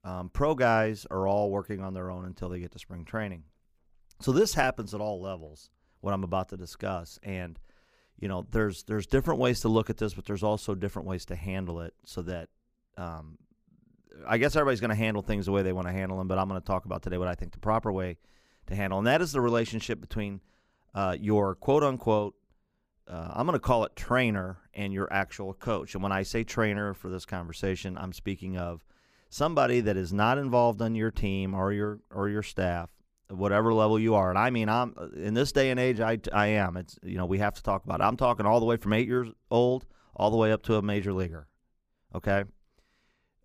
um, pro guys are all working on their own until they get to spring training so this happens at all levels what i'm about to discuss and you know there's there's different ways to look at this but there's also different ways to handle it so that um I guess everybody's going to handle things the way they want to handle them, but I'm going to talk about today what I think the proper way to handle, and that is the relationship between uh, your quote unquote. Uh, I'm going to call it trainer and your actual coach. And when I say trainer for this conversation, I'm speaking of somebody that is not involved on in your team or your or your staff, whatever level you are. And I mean, I'm in this day and age, I, I am. It's you know we have to talk about. it. I'm talking all the way from eight years old all the way up to a major leaguer. Okay.